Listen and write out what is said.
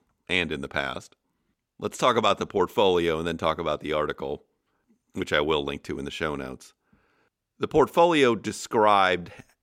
and in the past. Let's talk about the portfolio and then talk about the article, which I will link to in the show notes. The portfolio described